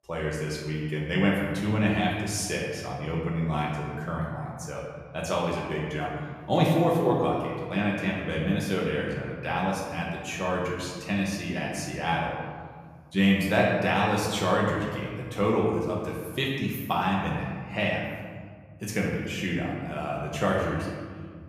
players this week, and they went from two and a half to six on the opening line to the current line. So. That's always a big jump. Only four four o'clock games. Atlanta, Tampa Bay, Minnesota, Arizona, Dallas at the Chargers, Tennessee at Seattle. James, that Dallas Chargers game, the total is up to 55 and a half. It's going to be a shootout. Uh the Chargers